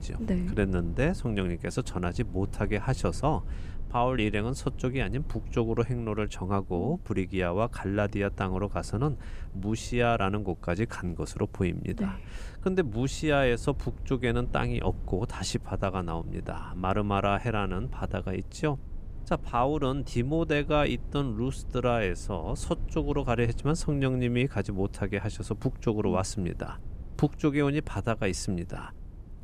네. 그랬는데 성령님께서 전하지 못하게 하셔서 바울 일행은 서쪽이 아닌 북쪽으로 행로를 정하고 브리기아와 갈라디아 땅으로 가서는 무시아라는 곳까지 간 것으로 보입니다. 네. 근데 무시아에서 북쪽에는 땅이 없고 다시 바다가 나옵니다. 마르마라해라는 바다가 있죠. 자, 바울은 디모데가 있던 루스트라에서 서쪽으로 가려 했지만 성령님이 가지 못하게 하셔서 북쪽으로 왔습니다. 북쪽에 오니 바다가 있습니다.